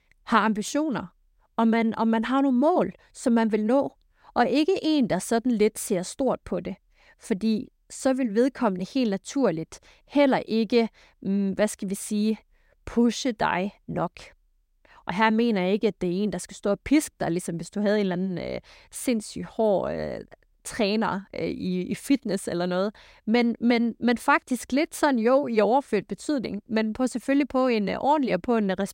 har ambitioner, og man, og man har nogle mål, som man vil nå. Og ikke en, der sådan lidt ser stort på det. Fordi så vil vedkommende helt naturligt heller ikke, hmm, hvad skal vi sige, pushe dig nok. Og her mener jeg ikke, at det er en, der skal stå og piske dig, ligesom hvis du havde en øh, sindssygt hård øh, træner øh, i, i fitness eller noget. Men, men, men faktisk lidt sådan, jo, i overført betydning, men på selvfølgelig på en øh, ordentlig og på en